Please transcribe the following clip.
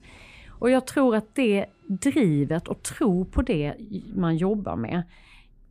Och jag tror att det drivet och tro på det man jobbar med